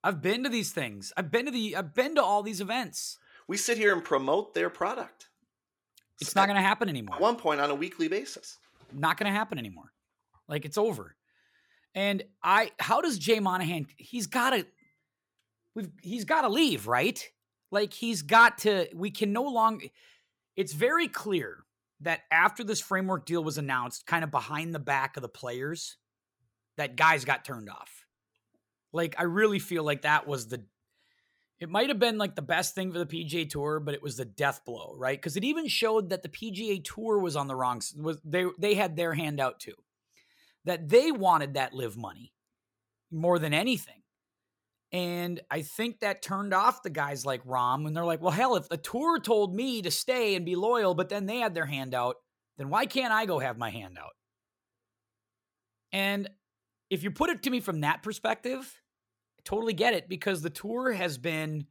I've been to these things. I've been to the. I've been to all these events. We sit here and promote their product. It's not gonna happen anymore. At one point on a weekly basis. Not gonna happen anymore. Like it's over. And I how does Jay Monahan he's gotta we've he's gotta leave, right? Like he's gotta we can no longer it's very clear that after this framework deal was announced, kind of behind the back of the players, that guys got turned off. Like I really feel like that was the it might have been like the best thing for the PGA Tour, but it was the death blow, right? Because it even showed that the PGA Tour was on the wrong... Was, they, they had their hand out too. That they wanted that live money more than anything. And I think that turned off the guys like Rom and they're like, well, hell, if the tour told me to stay and be loyal, but then they had their hand out, then why can't I go have my hand out? And if you put it to me from that perspective totally get it because the tour has been